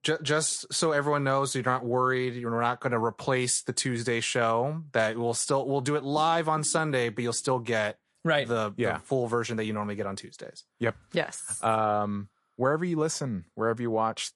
just, just so everyone knows, you're not worried. You're not going to replace the Tuesday show. That we'll still we'll do it live on Sunday, but you'll still get right the, yeah. the full version that you normally get on Tuesdays. Yep. Yes. Um. Wherever you listen, wherever you watch,